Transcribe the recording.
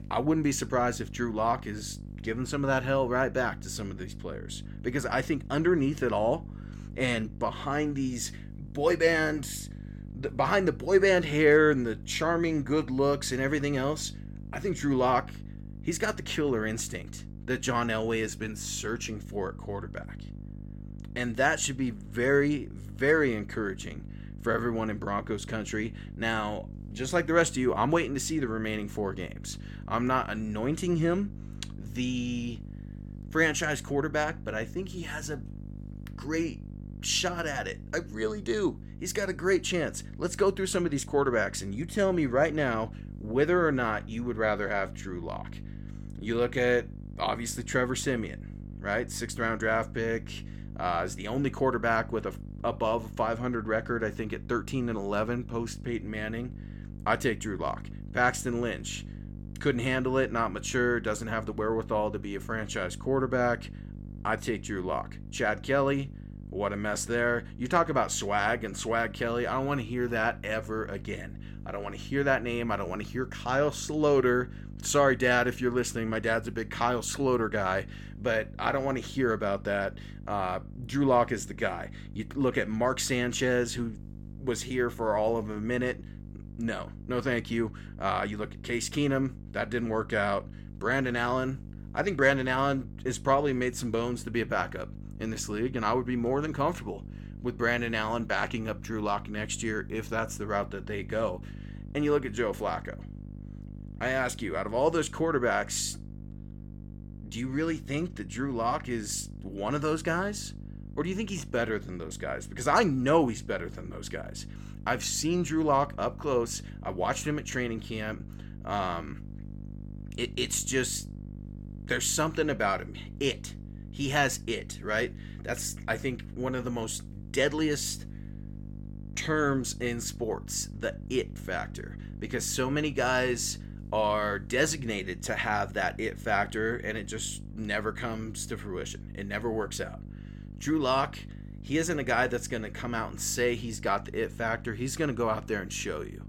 I wouldn't be surprised if Drew Locke is giving some of that hell right back to some of these players. Because I think underneath it all and behind these boy bands, behind the boy band hair and the charming good looks and everything else, I think Drew Locke, he's got the killer instinct that John Elway has been searching for at quarterback. And that should be very, very encouraging for everyone in Broncos country. Now, just like the rest of you, I'm waiting to see the remaining four games. I'm not anointing him the franchise quarterback, but I think he has a great shot at it. I really do. He's got a great chance. Let's go through some of these quarterbacks, and you tell me right now whether or not you would rather have Drew Locke. You look at obviously Trevor Simeon, right? Sixth round draft pick. Uh, is the only quarterback with a f- above 500 record i think at 13 and 11 post peyton manning i take drew lock paxton lynch couldn't handle it not mature doesn't have the wherewithal to be a franchise quarterback i take drew Locke. chad kelly what a mess there you talk about swag and swag kelly i don't want to hear that ever again i don't want to hear that name i don't want to hear kyle sloder Sorry, Dad, if you're listening. My dad's a big Kyle Sloter guy, but I don't want to hear about that. Uh, Drew Locke is the guy. You look at Mark Sanchez, who was here for all of a minute. No, no, thank you. Uh, you look at Case Keenum. That didn't work out. Brandon Allen. I think Brandon Allen has probably made some bones to be a backup in this league, and I would be more than comfortable with Brandon Allen backing up Drew Locke next year if that's the route that they go. And you look at Joe Flacco. I ask you, out of all those quarterbacks, do you really think that Drew Locke is one of those guys? Or do you think he's better than those guys? Because I know he's better than those guys. I've seen Drew Locke up close, I watched him at training camp. Um, it, it's just, there's something about him. It. He has it, right? That's, I think, one of the most deadliest terms in sports, the it factor. Because so many guys. Are designated to have that it factor and it just never comes to fruition. It never works out. Drew Locke, he isn't a guy that's going to come out and say he's got the it factor. He's going to go out there and show you.